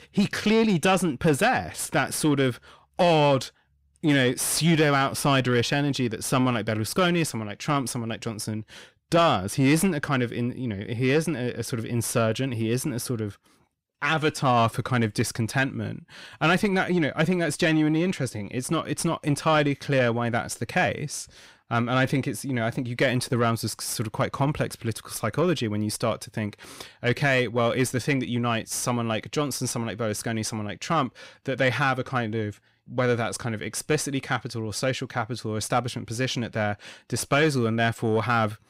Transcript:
he clearly doesn't possess that sort of odd, you know, pseudo outsiderish energy that someone like Berlusconi, someone like Trump, someone like Johnson does he isn't a kind of in you know he isn't a, a sort of insurgent he isn't a sort of avatar for kind of discontentment and i think that you know i think that's genuinely interesting it's not it's not entirely clear why that's the case um and i think it's you know i think you get into the realms of sort of quite complex political psychology when you start to think okay well is the thing that unites someone like johnson someone like Berlusconi, someone like trump that they have a kind of whether that's kind of explicitly capital or social capital or establishment position at their disposal and therefore have